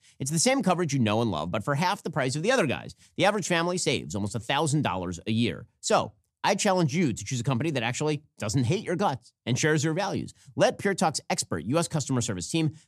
it's the same coverage you know and love but for half the price of the other guys the average family saves almost $1000 a year so I challenge you to choose a company that actually doesn't hate your guts and shares your values. Let Pure Talk's expert U.S. customer service team